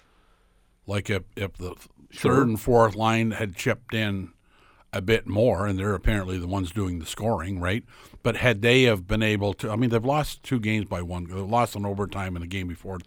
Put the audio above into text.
like if, if the sure. third and fourth line had chipped in a bit more and they're apparently the ones doing the scoring right but had they have been able to i mean they've lost two games by one they've lost an overtime in the game before